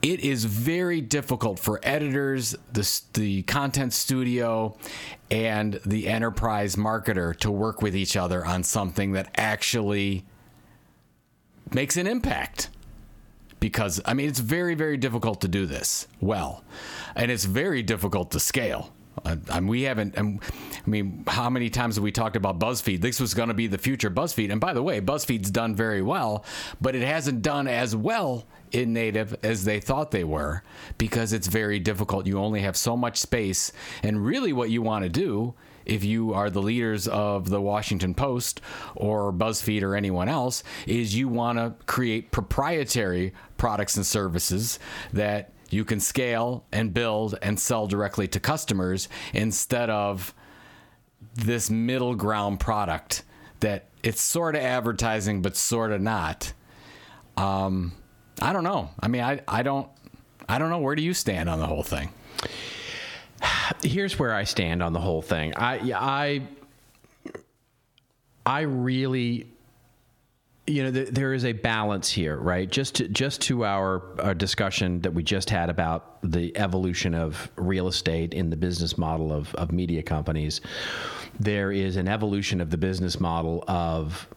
It is very difficult for editors, the, the content studio, and the enterprise marketer to work with each other on something that actually. Makes an impact because I mean, it's very, very difficult to do this well and it's very difficult to scale. I, I mean, we haven't, I mean, how many times have we talked about BuzzFeed? This was going to be the future BuzzFeed. And by the way, BuzzFeed's done very well, but it hasn't done as well in native as they thought they were because it's very difficult. You only have so much space. And really, what you want to do if you are the leaders of the Washington Post. Or Buzzfeed or anyone else is you want to create proprietary products and services that you can scale and build and sell directly to customers instead of this middle ground product that it's sort of advertising but sort of not. Um, I don't know. I mean i i don't I don't know. Where do you stand on the whole thing? Here's where I stand on the whole thing. I i. I really, you know, th- there is a balance here, right? Just, to, just to our, our discussion that we just had about the evolution of real estate in the business model of of media companies, there is an evolution of the business model of